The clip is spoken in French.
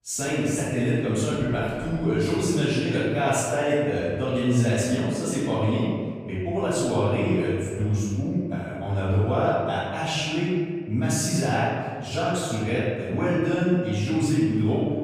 Scènes satellites comme ça un peu partout. J'ose imaginer le casse-tête d'organisation, ça, c'est pas rien. Mais pour la soirée du 12 août, on a droit à Ashley, Massizak, Jacques Surette, Weldon et José Boudreau,